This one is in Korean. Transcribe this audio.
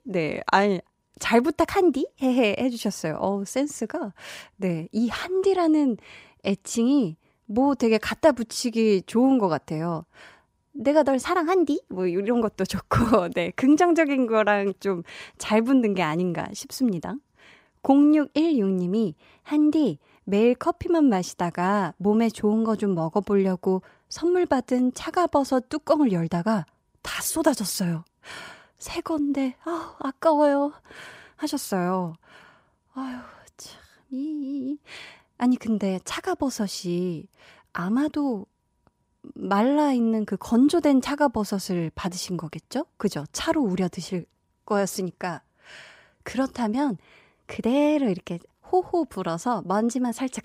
네. 아니, 잘 부탁한디? 헤헤, 해주셨어요. 어우, 센스가. 네. 이 한디라는 애칭이 뭐 되게 갖다 붙이기 좋은 것 같아요. 내가 널 사랑한디? 뭐 이런 것도 좋고, 네. 긍정적인 거랑 좀잘 붙는 게 아닌가 싶습니다. 0616님이 한디, 매일 커피만 마시다가 몸에 좋은 거좀 먹어 보려고 선물 받은 차가버섯 뚜껑을 열다가 다 쏟아졌어요. 새 건데. 아, 아까워요. 하셨어요. 아유, 참 아니 근데 차가버섯이 아마도 말라 있는 그 건조된 차가버섯을 받으신 거겠죠? 그죠? 차로 우려 드실 거였으니까. 그렇다면 그대로 이렇게 호호 불어서 먼지만 살짝